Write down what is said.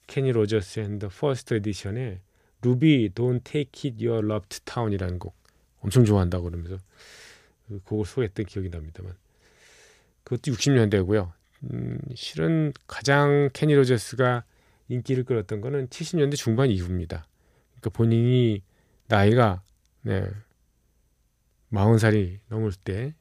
t 니 로저스 앤더 퍼스트 에 e 션 i 루비 돈 n 이 s t edition. 1st edition. 1st e d s t 그것도 60년대고요. 음, 실은 가장 캐니 로제스가 인기를 끌었던 거는 70년대 중반 이후입니다. 그러니까 본인이 나이가 네. 40살이 넘을때